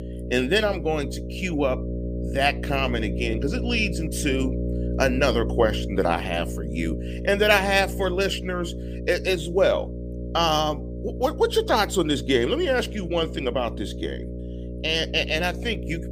And then I'm going to queue up that comment again because it leads into another question that I have for you and that I have for listeners as well. Um, what what's your thoughts on this game? Let me ask you one thing about this game. And, and and I think you